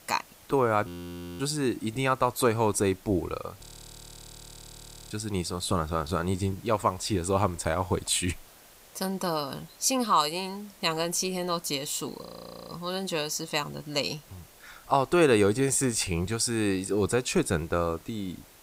改。对啊，就是一定要到最后这一步了，就是你说算了算了算了，你已经要放弃的时候，他们才要回去。真的，幸好已经两个人七天都结束了，我真的觉得是非常的累。嗯，哦，对了，有一件事情就是我在确诊的第